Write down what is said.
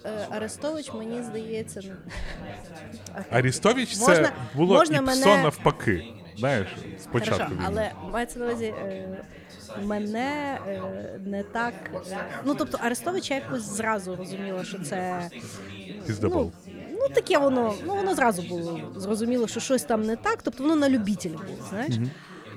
Арестович, мені здається, не. Арестович це було і со навпаки. Знаєш, спочатку Але увазі... Мене е, не так. Е, ну Тобто Арестовича якось зразу розуміла, що це ну, ну таке воно ну воно зразу було зрозуміло, що щось там не так. Тобто воно на любителя було. знаєш.